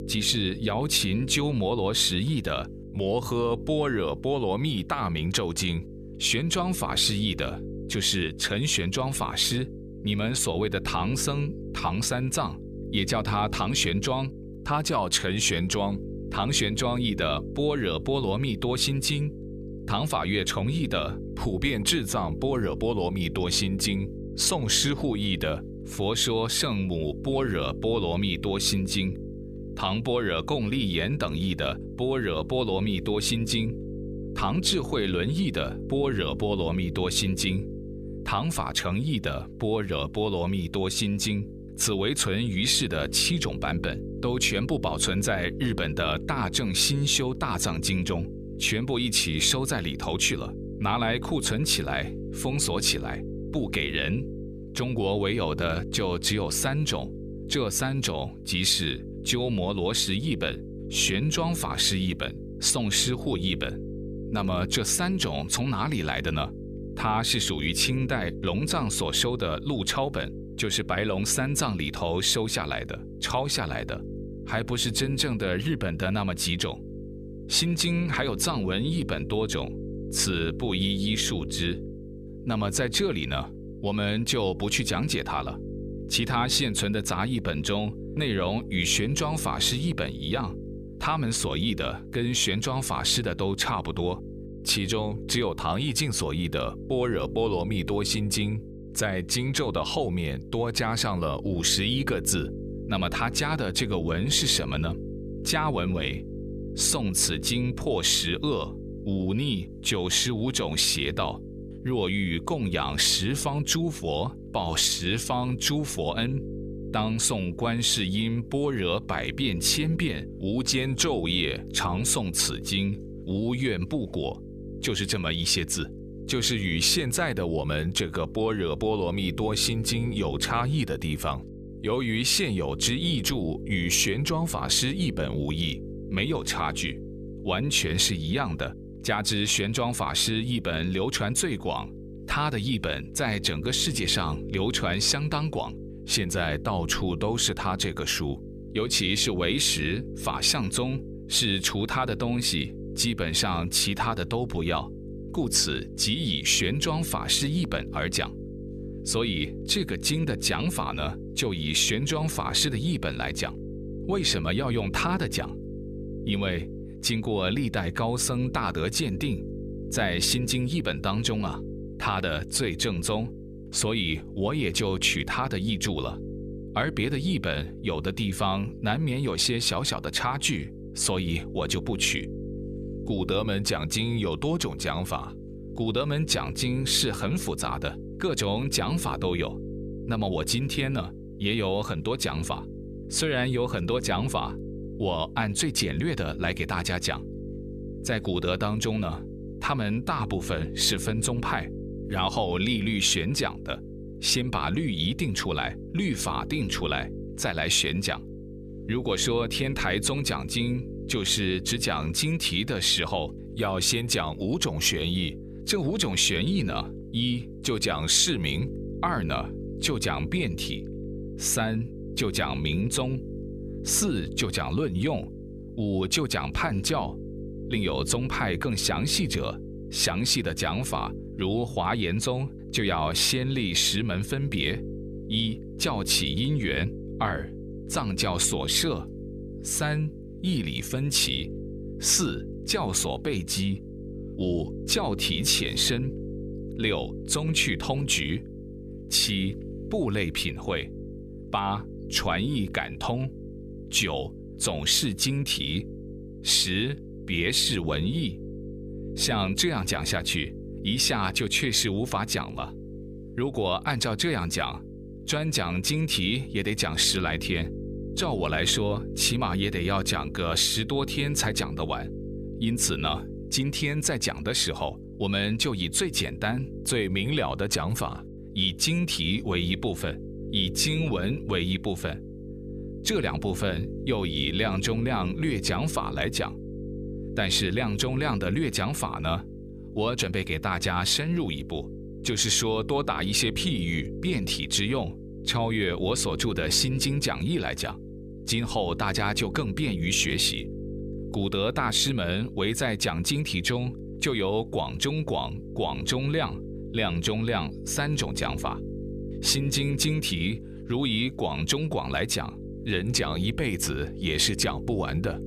即是姚琴鸠摩罗什译的《摩诃般若波罗蜜大明咒经》，玄奘法师译的，就是陈玄奘法师。你们所谓的唐僧、唐三藏，也叫他唐玄奘，他叫陈玄奘。唐玄奘译的《般若波罗蜜多心经》，唐法月重译的《普遍智藏般若波罗蜜多心经》。宋师护译的《佛说圣母般若波罗蜜多心经》，唐般若共立言等译的《般若波罗蜜多心经》，唐智慧轮译的《般若波罗蜜多心经》，唐法成译的《般若波罗蜜多心经》，此为存于世的七种版本，都全部保存在日本的大正新修大藏经中，全部一起收在里头去了，拿来库存起来，封锁起来。不给人，中国唯有的就只有三种，这三种即是鸠摩罗什译本、玄奘法师译本、宋师护译本。那么这三种从哪里来的呢？它是属于清代龙藏所收的录抄本，就是白龙三藏里头收下来的抄下来的，还不是真正的日本的那么几种。心经还有藏文译本多种，此不一一述之。那么在这里呢，我们就不去讲解它了。其他现存的杂译本中，内容与玄奘法师译本一样，他们所译的跟玄奘法师的都差不多。其中只有唐义靖所译的《般若波罗蜜多心经》，在经咒的后面多加上了五十一个字。那么他加的这个文是什么呢？加文为：“诵此经破十恶、五逆、九十五种邪道。”若欲供养十方诸佛，报十方诸佛恩，当诵观世音般若百遍千遍，无间昼夜常诵此经，无怨不果。就是这么一些字，就是与现在的我们这个《般若波罗蜜多心经》有差异的地方。由于现有之译著与玄奘法师译本无异，没有差距，完全是一样的。加之玄奘法师译本流传最广，他的译本在整个世界上流传相当广，现在到处都是他这个书。尤其是唯识法相宗，是除他的东西，基本上其他的都不要。故此即以玄奘法师译本而讲，所以这个经的讲法呢，就以玄奘法师的译本来讲。为什么要用他的讲？因为。经过历代高僧大德鉴定，在《心经》译本当中啊，他的最正宗，所以我也就取他的译著了。而别的译本有的地方难免有些小小的差距，所以我就不取。古德门讲经有多种讲法，古德门讲经是很复杂的，各种讲法都有。那么我今天呢，也有很多讲法，虽然有很多讲法。我按最简略的来给大家讲，在古德当中呢，他们大部分是分宗派，然后立律选讲的。先把律一定出来，律法定出来，再来选讲。如果说天台宗讲经，就是只讲经题的时候，要先讲五种玄义。这五种玄义呢，一就讲释名，二呢就讲变体，三就讲名宗。四就讲论用，五就讲判教，另有宗派更详细者，详细的讲法。如华严宗就要先立十门分别：一教起因缘，二藏教所设。三义理分歧，四教所备机，五教体浅深，六宗趣通局，七部类品会，八传译感通。九总是经题，十别是文艺，像这样讲下去，一下就确实无法讲了。如果按照这样讲，专讲经题也得讲十来天，照我来说，起码也得要讲个十多天才讲得完。因此呢，今天在讲的时候，我们就以最简单、最明了的讲法，以经题为一部分，以经文为一部分。这两部分又以量中量略讲法来讲，但是量中量的略讲法呢，我准备给大家深入一步，就是说多打一些譬喻、变体之用，超越我所著的《心经讲义》来讲，今后大家就更便于学习。古德大师们唯在讲经题中，就有广中广、广中量、量中量三种讲法。心经经题如以广中广来讲。人讲一辈子也是讲不完的